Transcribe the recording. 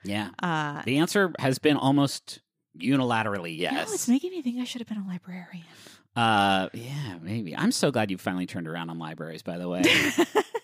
Yeah, uh, the answer has been almost unilaterally yes. You know, it's making me think I should have been a librarian. Uh, yeah, maybe. I'm so glad you finally turned around on libraries. By the way.